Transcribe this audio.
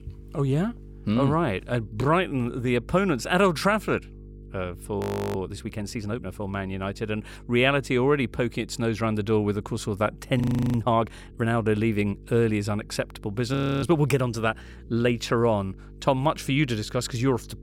Oh yeah. Mm. All right. Uh, Brighton, the opponents at Old Trafford uh, for this weekend's season opener for Man United. And reality already poking its nose around the door with, the course of course, all that Ten Hag Ronaldo leaving early is unacceptable business. But we'll get on to that later on. Tom, much for you to discuss because you're off to